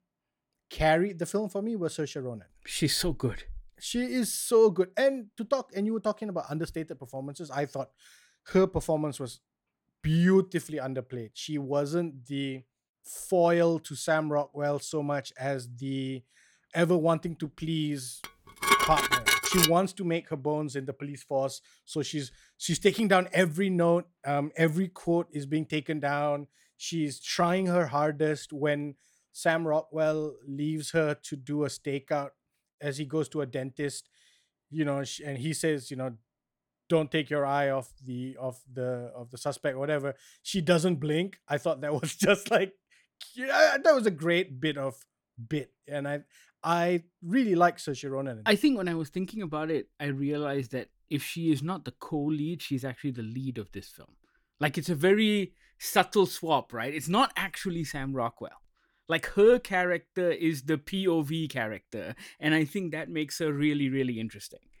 Carried the film for me was Saoirse Ronan. She's so good. She is so good. And to talk, and you were talking about understated performances. I thought her performance was beautifully underplayed. She wasn't the foil to Sam Rockwell so much as the ever wanting to please partner. She wants to make her bones in the police force, so she's she's taking down every note. Um, every quote is being taken down. She's trying her hardest when. Sam Rockwell leaves her to do a stakeout as he goes to a dentist you know and he says you know don't take your eye off the of the of the suspect or whatever she doesn't blink i thought that was just like yeah, that was a great bit of bit and i i really like Sir anne i think when i was thinking about it i realized that if she is not the co-lead she's actually the lead of this film like it's a very subtle swap right it's not actually sam rockwell like her character is the POV character, and I think that makes her really, really interesting.